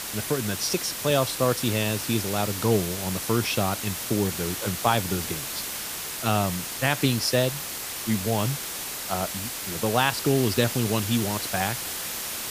in the first, in that six playoff starts he has, he has allowed a goal on the first shot in four of those in five of those games. Um That being said, we won. Uh You know, the last goal is definitely one he wants back